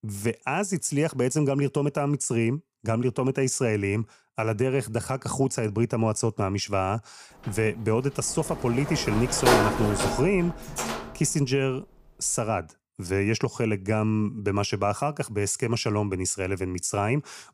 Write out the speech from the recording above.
ואז הצליח בעצם גם לרתום את המצרים. גם לרתום את הישראלים, על הדרך דחק החוצה את ברית המועצות מהמשוואה, ובעוד את הסוף הפוליטי של ניקסון אנחנו זוכרים, קיסינג'ר שרד, ויש לו חלק גם במה שבא אחר כך, בהסכם השלום בין ישראל לבין מצרים,